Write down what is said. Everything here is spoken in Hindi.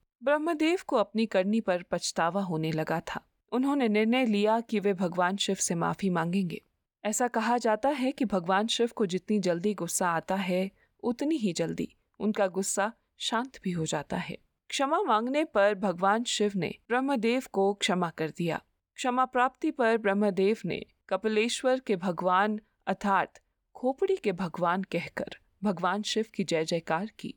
ब्रह्मदेव को अपनी करनी पर पछतावा होने लगा था उन्होंने निर्णय लिया कि वे भगवान शिव से माफी मांगेंगे ऐसा कहा जाता है कि भगवान शिव को जितनी जल्दी गुस्सा आता है उतनी ही जल्दी उनका गुस्सा शांत भी हो जाता है क्षमा मांगने पर भगवान शिव ने ब्रह्मदेव को क्षमा कर दिया क्षमा प्राप्ति पर ब्रह्मदेव ने कपिलेश्वर के भगवान अर्थात खोपड़ी के भगवान कहकर भगवान शिव की जय जयकार की